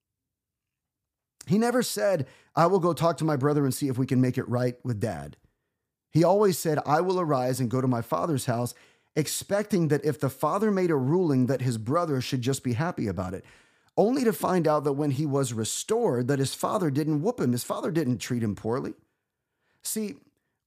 He never said, I will go talk to my brother and see if we can make it right with dad. He always said, I will arise and go to my father's house, expecting that if the father made a ruling, that his brother should just be happy about it, only to find out that when he was restored, that his father didn't whoop him, his father didn't treat him poorly. See,